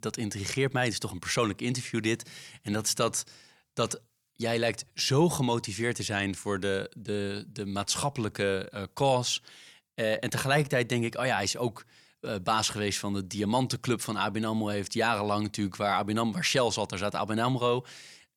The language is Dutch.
dat intrigeert mij. Het is toch een persoonlijk interview dit. En dat is dat dat Jij ja, lijkt zo gemotiveerd te zijn voor de, de, de maatschappelijke uh, cause. Uh, en tegelijkertijd denk ik: oh ja, hij is ook uh, baas geweest van de Diamantenclub van Abin Heeft jarenlang natuurlijk, waar, Abinamro, waar Shell zat, daar zat Abinamro.